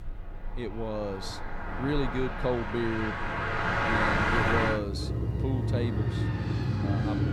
It was really good cold beer and it was pool tables. Uh, I'm